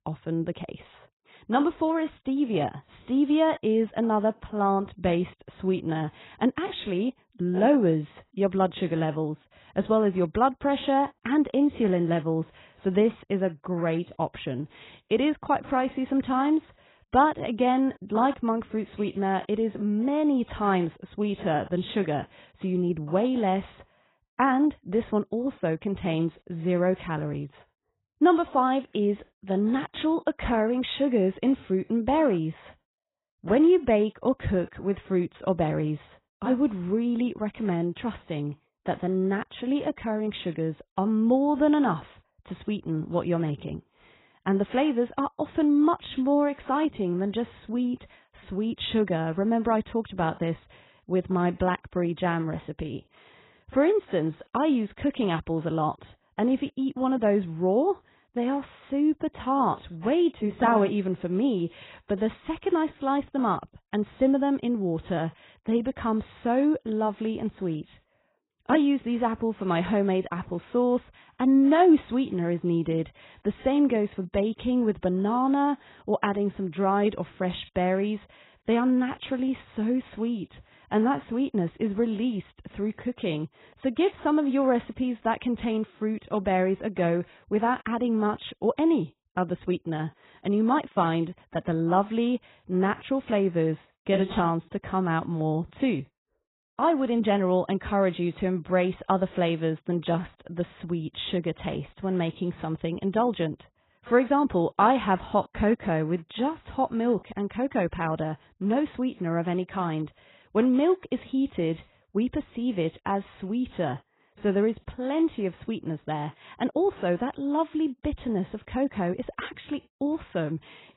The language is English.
often the case. Number four is stevia. Stevia is another plant based sweetener and actually lowers your blood sugar levels as well as your blood pressure and insulin levels. So, this is a great option. It is quite pricey sometimes, but again, like monk fruit sweetener, it is many times sweeter than sugar. So, you need way less. And this one also contains zero calories. Number five is the natural occurring sugars in fruit and berries. When you bake or cook with fruits or berries, I would really recommend trusting that the naturally occurring sugars are more than enough to sweeten what you're making. And the flavours are often much more exciting than just sweet, sweet sugar. Remember, I talked about this with my blackberry jam recipe. For instance, I use cooking apples a lot. And if you eat one of those raw, they are super tart, way too sour even for me. But the second I slice them up and simmer them in water, they become so lovely and sweet. I use these apples for my homemade apple sauce, and no sweetener is needed. The same goes for baking with banana or adding some dried or fresh berries. They are naturally so sweet, and that sweetness is released through cooking. So give some of your recipes that contain fruit or berries a go without adding much or any other sweetener, and you might find that the lovely natural flavours get a chance to come out more too. I would in general encourage you to embrace other flavors than just the sweet sugar taste when making something indulgent. For example, I have hot cocoa with just hot milk and cocoa powder, no sweetener of any kind. When milk is heated, we perceive it as sweeter. So, there is plenty of sweetness there. And also, that lovely bitterness of cocoa is actually awesome